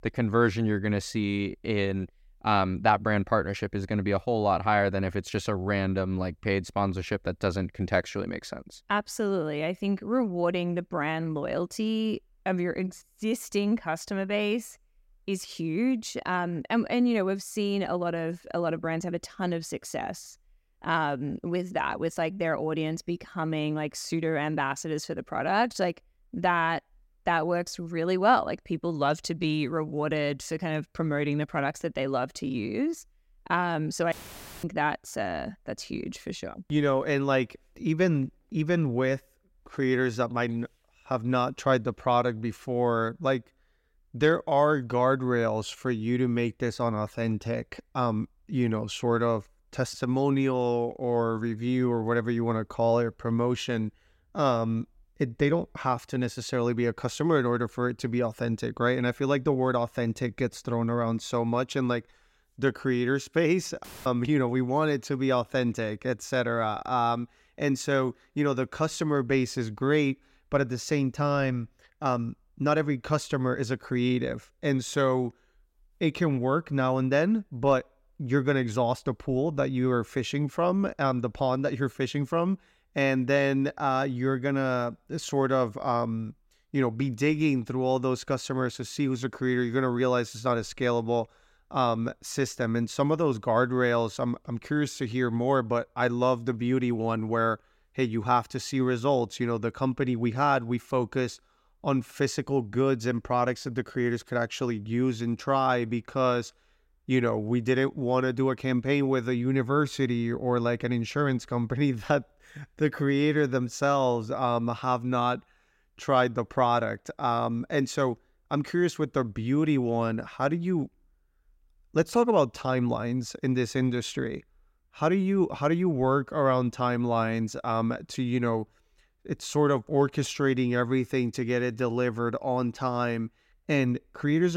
the conversion you're going to see in, um, that brand partnership is going to be a whole lot higher than if it's just a random like paid sponsorship that doesn't contextually make sense absolutely i think rewarding the brand loyalty of your existing customer base is huge um, and, and you know we've seen a lot of a lot of brands have a ton of success um, with that with like their audience becoming like pseudo ambassadors for the product like that that works really well like people love to be rewarded for kind of promoting the products that they love to use um so think that's uh that's huge for sure you know and like even even with creators that might n- have not tried the product before like there are guardrails for you to make this unauthentic um you know sort of testimonial or review or whatever you want to call it or promotion um it, they don't have to necessarily be a customer in order for it to be authentic, right? And I feel like the word authentic gets thrown around so much in like the creator space. Um, you know, we want it to be authentic, et cetera. Um, and so, you know, the customer base is great, but at the same time, um, not every customer is a creative. And so, it can work now and then, but you're going to exhaust the pool that you are fishing from and um, the pond that you're fishing from and then uh, you're going to sort of um, you know be digging through all those customers to see who's a creator you're going to realize it's not a scalable um, system and some of those guardrails I'm, I'm curious to hear more but i love the beauty one where hey you have to see results you know the company we had we focus on physical goods and products that the creators could actually use and try because you know we didn't want to do a campaign with a university or like an insurance company that the creator themselves um, have not tried the product um, and so i'm curious with the beauty one how do you let's talk about timelines in this industry how do you how do you work around timelines um, to you know it's sort of orchestrating everything to get it delivered on time and creators